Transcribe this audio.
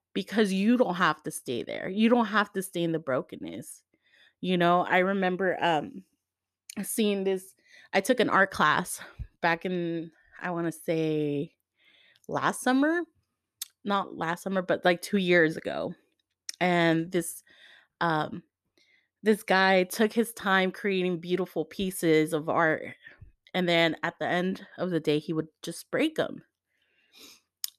because you don't have to stay there. you don't have to stay in the brokenness. you know I remember um, seeing this I took an art class back in I want to say last summer, not last summer but like two years ago. And this, um, this guy took his time creating beautiful pieces of art, and then at the end of the day, he would just break them.